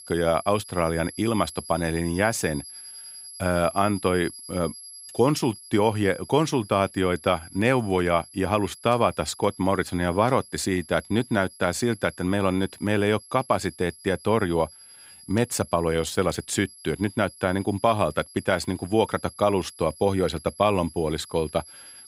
ja Australian ilmastopaneelin jäsen antoi konsultaatioita, neuvoja ja halusi tavata Scott Morrison ja varoitti siitä, että nyt näyttää siltä, että meillä, on nyt, meillä ei ole kapasiteettia torjua metsäpaloja, jos sellaiset syttyy. Että nyt näyttää niin kuin pahalta, että pitäisi niin kuin vuokrata kalustoa pohjoiselta pallonpuoliskolta,